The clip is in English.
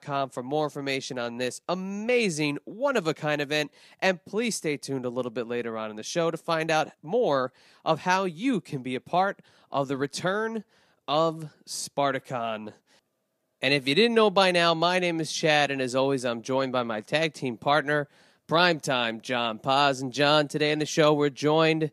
for more information on this amazing, one of a kind event. And please stay tuned a little bit later on in the show to find out more of how you can be a part of the return of Spartacon. And if you didn't know by now, my name is Chad. And as always, I'm joined by my tag team partner, primetime John Paz. And John, today in the show, we're joined